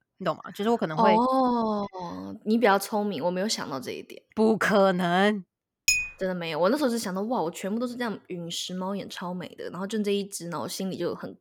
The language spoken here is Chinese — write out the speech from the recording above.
，你懂吗？其、就、实、是、我可能会哦，你比较聪明，我没有想到这一点，不可能。真的没有，我那时候是想到哇，我全部都是这样陨石猫眼超美的，然后就这一只呢，我心里就很